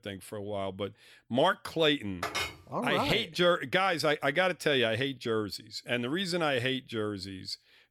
think, for a while, but Mark Clayton. Right. I hate jer Guys, I, I got to tell you, I hate jerseys. And the reason I hate jerseys